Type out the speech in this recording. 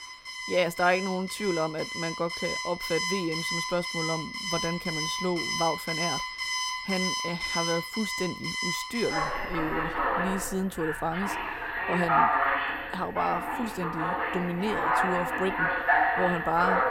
Ja, yes, der er ikke nogen tvivl om, at man godt kan opfatte VM som et spørgsmål om, hvordan kan man slå Wout van Aert. Han er, har været fuldstændig ustyrlig øh, lige siden Tour de France, og han har jo bare fuldstændig domineret Tour of Britain, hvor han bare